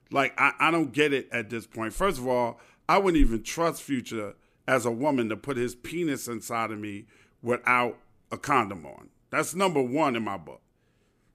Like, I, I don't get it at this point. First of all, I wouldn't even trust Future as a woman to put his penis inside of me without a condom on. That's number one in my book.